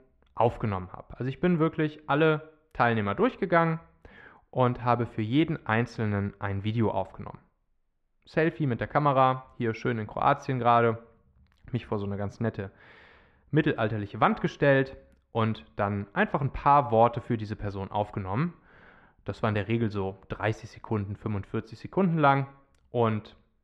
Aufgenommen habe. Also, ich bin wirklich alle Teilnehmer durchgegangen und habe für jeden Einzelnen ein Video aufgenommen. Selfie mit der Kamera, hier schön in Kroatien gerade, mich vor so eine ganz nette mittelalterliche Wand gestellt und dann einfach ein paar Worte für diese Person aufgenommen. Das war in der Regel so 30 Sekunden, 45 Sekunden lang und